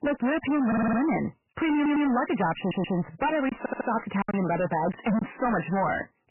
like European linen, premium luggage options, buttery soft Italian leather bags, and so much more.